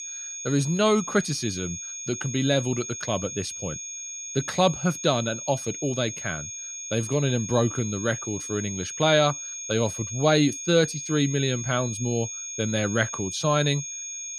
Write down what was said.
there is no criticism that can be leveled at the club at this point. The club have done and offered all they can. They've gone in and broken the record for an English player. They offered way 33 million pounds more than their record signing.